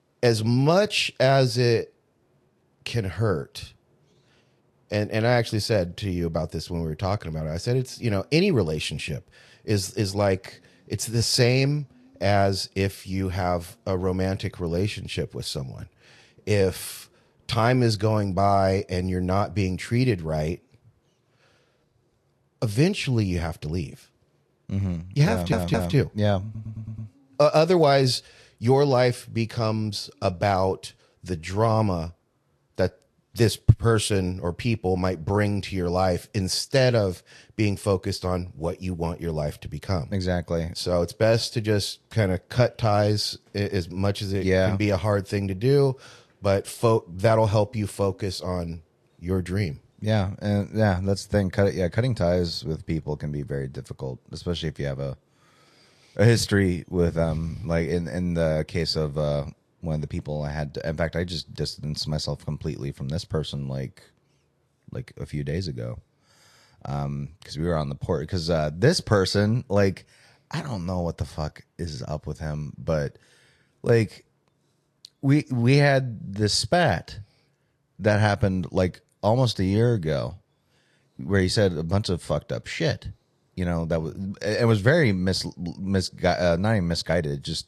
as much as it can hurt, and, and I actually said to you about this when we were talking about it, I said it's you know, any relationship is is like it's the same as if you have a romantic relationship with someone. If time is going by and you're not being treated right, eventually you have to leave. Mm-hmm. You have yeah. to. Yeah. Otherwise, your life becomes about the drama that this person or people might bring to your life instead of being focused on what you want your life to become. Exactly. So it's best to just kind of cut ties as much as it yeah. can be a hard thing to do, but fo- that'll help you focus on your dream. Yeah. And yeah, that's the thing. Cut it, Yeah. Cutting ties with people can be very difficult, especially if you have a, a history with, um, like in, in the case of, uh, one of the people I had, to, in fact, I just distanced myself completely from this person like, like a few days ago. Um, cause we were on the port. Cause, uh, this person, like, I don't know what the fuck is up with him, but like, we, we had this spat that happened like almost a year ago where he said a bunch of fucked up shit, you know, that was, it was very mis mis uh, not even misguided, just,